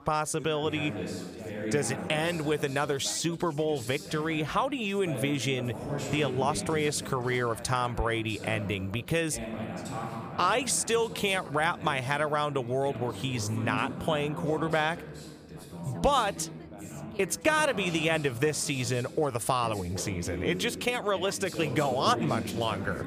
possibility? Does it end with another Super Bowl victory? How do you envision? The illustrious career of Tom Brady ending because I still can't wrap my head around a world where he's not playing quarterback, but it's got to be the end of this season or the following season. It just can't realistically go on much longer.